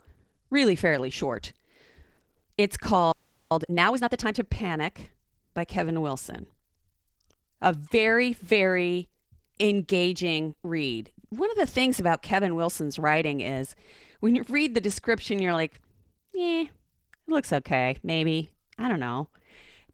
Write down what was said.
really fairly short. It's called Now is Not the Time to Panic by Kevin Wilson. A very, very engaging read. One of the things about Kevin Wilson's writing is when you read the description, you're like, Eh, it looks okay, maybe. I don't know.